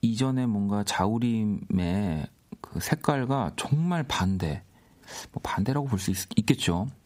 이전에 뭔가 자우림의 그 색깔과 정말 반대, 뭐 반대라고 볼수 있겠죠.